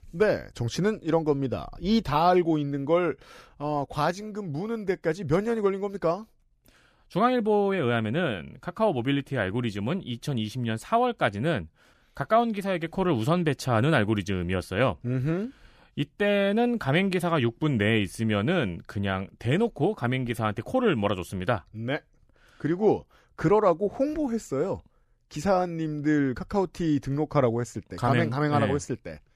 네, 정치는 이런 겁니다. 이다 알고 있는 걸 어, 과징금 무는 데까지 몇 년이 걸린 겁니까? 중앙일보에 의하면은 카카오 모빌리티 알고리즘은 2020년 4월까지는. 가까운 기사에게 콜을 우선 배치하는 알고리즘이었어요. 으흠. 이때는 가맹 기사가 6분 내에 있으면 은 그냥 대놓고 가맹 기사한테 콜을 몰아줬습니다 네. 그리고 그러라고 홍보했어요. 기사님들 카카오티 등록하라고 했을 때. 가맹 가맹하라고 네. 했을 때.